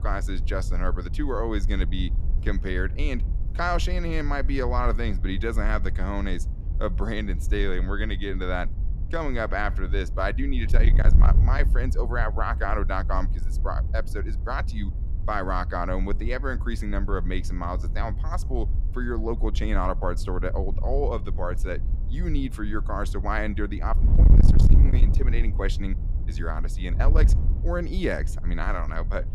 class as Justin Herbert, The two are always going to be compared. And Kyle Shanahan might be a lot of things, but he doesn't have the cojones of Brandon Staley. And we're going to get into that coming up after this. But I do need to tell you guys, my, my friends over at rockauto.com, because this bro- episode is brought to you by Rock Auto. And with the ever-increasing number of makes and models, it's now impossible for your local chain auto parts store to hold all of the parts that you need for your car. So why endure the often pointless or seemingly intimidating questioning is your odyssey and LX. Or an EX. I mean, I don't know, but